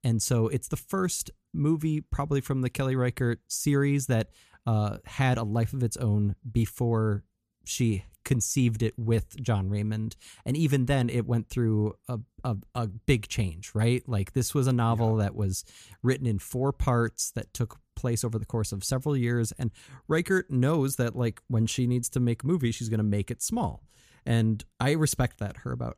And so it's the first movie, probably from the Kelly Riker series, that uh, had a life of its own before she. Conceived it with John Raymond, and even then, it went through a a, a big change, right? Like this was a novel yeah. that was written in four parts that took place over the course of several years, and Riker knows that, like, when she needs to make a movie, she's going to make it small, and I respect that her